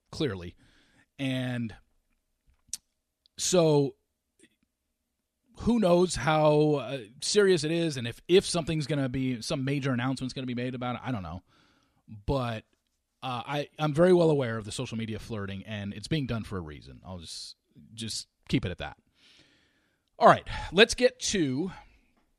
clearly, and so who knows how serious it is, and if, if something's going to be some major announcement's going to be made about it, I don't know. But uh, I I'm very well aware of the social media flirting, and it's being done for a reason. I'll just just keep it at that. All right, let's get to